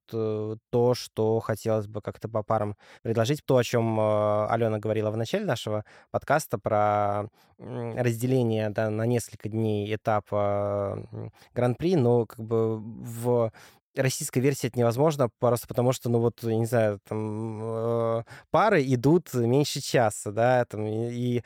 то, что хотелось бы как-то по парам предложить. То, о чем Алена говорила в начале нашего подкаста про разделение да, на несколько дней этапа гран-при, но как бы в... Российской версия, это невозможно, просто потому что, ну, вот, не знаю, там э, пары идут меньше часа, да, там и,